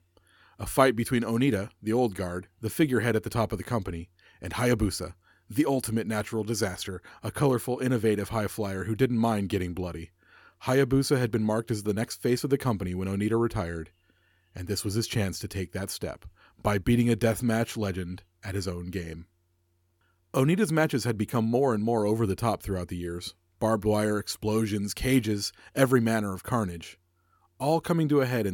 A fight between Onita, the old guard, the figurehead at the top of the company, and Hayabusa. The ultimate natural disaster, a colorful innovative high flyer who didn't mind getting bloody. Hayabusa had been marked as the next face of the company when Onita retired, and this was his chance to take that step by beating a deathmatch legend at his own game. Onita's matches had become more and more over the top throughout the years, barbed wire explosions, cages, every manner of carnage, all coming to a head